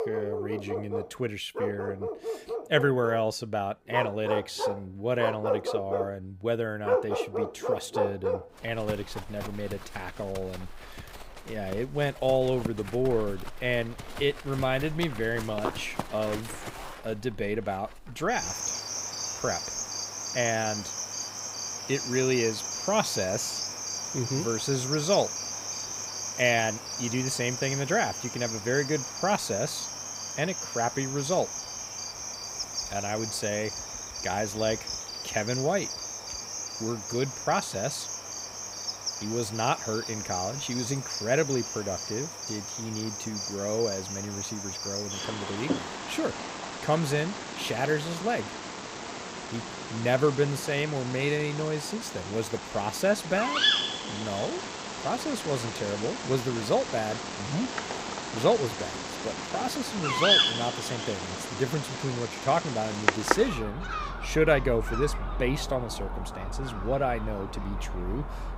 uh, raging in the Twitter sphere and everywhere else about analytics and what analytics are and whether or not they should be trusted. And analytics have never made a tackle. And yeah, it went all over the board. And it reminded me very much of a debate about draft prep. And it really is process mm-hmm. versus result. And you do the same thing in the draft. You can have a very good process and a crappy result. And I would say guys like Kevin White were good process. He was not hurt in college, he was incredibly productive. Did he need to grow as many receivers grow when they come into the league? Sure. Comes in, shatters his leg. He never been the same or made any noise since then. Was the process bad? No. Process wasn't terrible. Was the result bad? Mm-hmm. Result was bad. But process and result are not the same thing. And it's the difference between what you're talking about and the decision should I go for this based on the circumstances, what I know to be true,